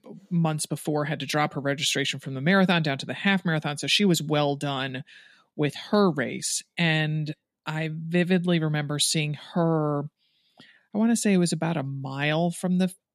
months before had to drop her registration from the marathon down to the half marathon so she was well done with her race and i vividly remember seeing her i want to say it was about a mile from the